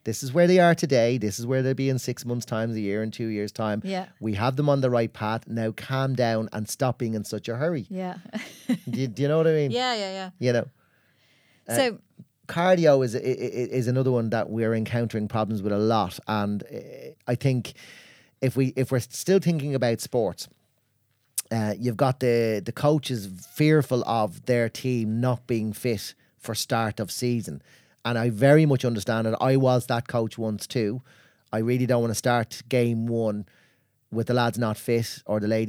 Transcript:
This is where they are today. This is where they'll be in six months, time, a year, in two years' time. Yeah, we have them on the right path now. Calm down and stop being in such a hurry. Yeah, do, you, do you know what I mean? Yeah, yeah, yeah. You know. Uh, so. Cardio is is another one that we're encountering problems with a lot, and I think if we if we're still thinking about sports, uh, you've got the the coaches fearful of their team not being fit for start of season, and I very much understand it. I was that coach once too. I really don't want to start game one with the lads not fit or the